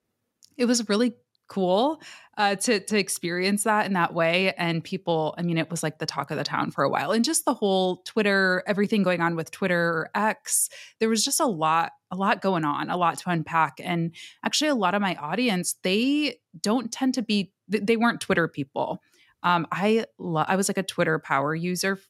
it was really cool uh, to to experience that in that way. And people, I mean, it was like the talk of the town for a while. and just the whole Twitter everything going on with Twitter X, there was just a lot a lot going on, a lot to unpack. And actually, a lot of my audience, they don't tend to be they weren't Twitter people. Um, I lo- I was like a Twitter power user